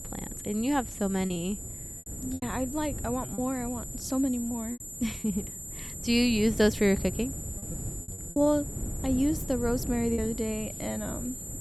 plants and you have so many yeah i'd like i want more i want so many more do you use those for your cooking well i used the rosemary the other day and um